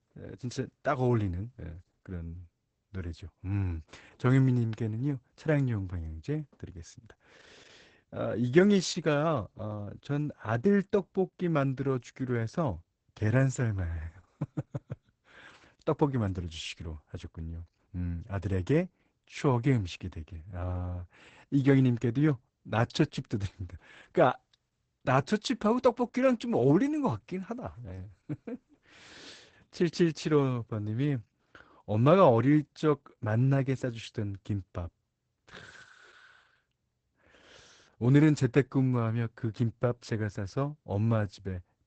진짜 딱 어울리는 그런 노래죠. 음, 정의민 님께는요. 차량 이용 방향제 드리겠습니다. 어, 이경희 씨가 어, 전 아들 떡볶이 만들어주기로 해서 계란 삶아요 떡볶이 만들어주시기로 하셨군요. 음. 아들에게 추억의 음식이 되게. 아, 이경희님께도요, 나초칩도 드립니다. 그러니까, 나초칩하고 떡볶이랑 좀 어울리는 것 같긴 하다. 음. 7775번님이 엄마가 어릴 적 만나게 싸주시던 김밥. 오늘은 재택 근무하며 그 김밥 제가 싸서 엄마 집에